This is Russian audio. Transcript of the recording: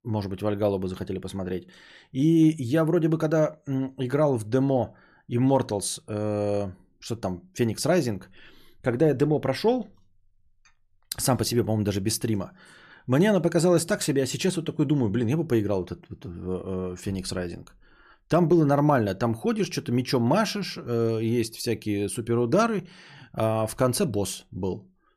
может быть, Вальгалу бы захотели посмотреть. И я вроде бы, когда играл в демо Immortals, что там, Phoenix Rising, когда я демо прошел, сам по себе, по-моему, даже без стрима, мне оно показалось так себе. А сейчас вот такой думаю, блин, я бы поиграл вот это, вот, в Phoenix Rising. Там было нормально. Там ходишь, что-то, мечом машешь, есть всякие суперудары. А в конце босс был.